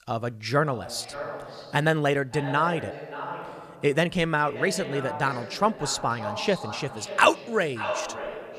of a journalist. And then later denied it. It then came out recently that Donald Trump was spying on Schiff, and Schiff is outraged.